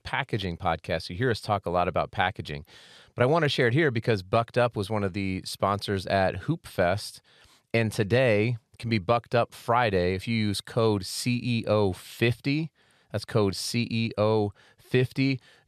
Packaging podcast. You hear us talk a lot about packaging, but I want to share it here because Bucked Up was one of the sponsors at Hoop Fest. And today can be Bucked Up Friday if you use code CEO50. That's code CEO50.